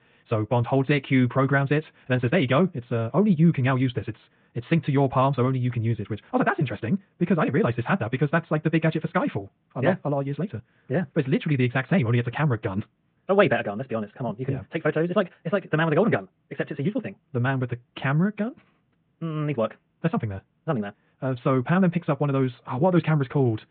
So Bond holds it, Q programs it, and then says, "There you go. It's uh, only you can now use this. It's it's synced to your palm, so only you can use it." Which I was like, "That's interesting." Because I didn't realise this had that. Because that's like the big gadget for Skyfall, a, yeah. lot, a lot of years later. Yeah, but it's literally the exact same. Only it's a camera gun. A way better gun. Let's be honest. Come on, you can yeah. take photos. It's like it's like the man with the golden gun, except it's a useful thing. The man with the camera gun mm, needs work. There's something there. Something there. Uh, so Pam then picks up one of those. Oh, what are those cameras called?